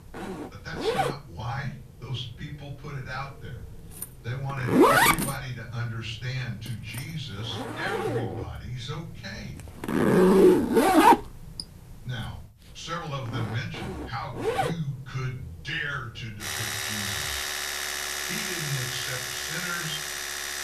But that's not why. Those people put it out there. They wanted everybody to understand to Jesus, everybody's okay. Now, several of them mentioned how you could dare to depict Jesus. He didn't accept sinners,